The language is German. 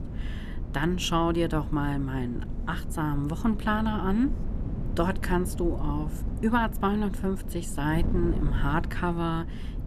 dann schau dir doch mal meinen achtsamen Wochenplaner an. Dort kannst du auf über 250 Seiten im Hardcover